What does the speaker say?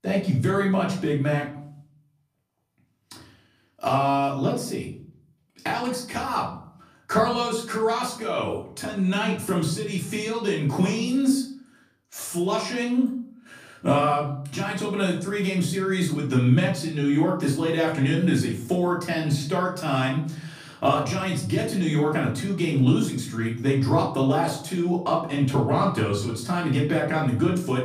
Thank you very much, Big Mac. Uh, let's see. Alex Cobb. Carlos Carrasco tonight from City Field in Queens, Flushing. Uh, Giants open a three game series with the Mets in New York this late afternoon. It is a 4 10 start time. Uh, Giants get to New York on a two game losing streak. They dropped the last two up in Toronto, so it's time to get back on the good foot.